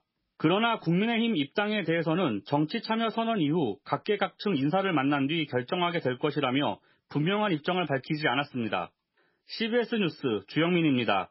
그러나 국민의힘 입당에 대해서는 정치 참여 선언 이후 각계각층 인사를 만난 뒤 결정하게 될 것이라며 분명한 입장을 밝히지 않았습니다. CBS 뉴스 주영민입니다.